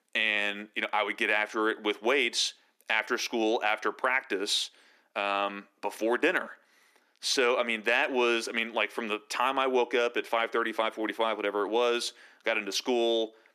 and you know i would get after it with weights after school after practice um before dinner so i mean that was i mean like from the time i woke up at 5 30 5 45 whatever it was got into school